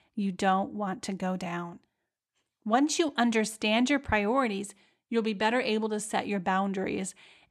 you don't want to go down. Once you understand your priorities, you'll be better able to set your boundaries.